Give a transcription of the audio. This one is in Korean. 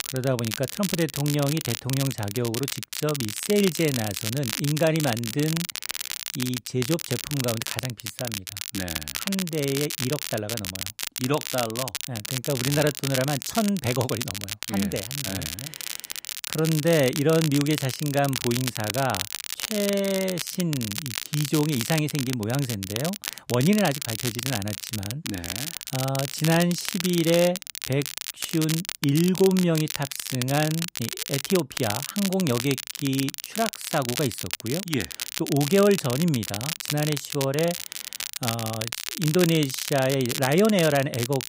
그러다 보니까 트럼프 대통령이 대통령 자격으로 직접 이 세일즈에 나서는 인간이 만든 이 제조업 제품 가운데 가장 비쌉니다 네. 한 대에 1억 달러가 넘어요 1억 달러. 그러니까 우리나라 돈으로 하면 1100억 원이 넘어요. 한 예. 대. 한 대. 예. 그런데 이런 미국의 자신감 보잉사가 최신 기종에 이상이 생긴 모양새인데요. 원인은 아직 밝혀지진 않았지만 네. 어, 지난 10일에 157명이 탑승한 에티오피아 항공 여객기 추락사고가 있었고요. 예. 또 5개월 전입니다. 지난해 10월에. 어, 인도네시아의 라이온 에어라는 에거,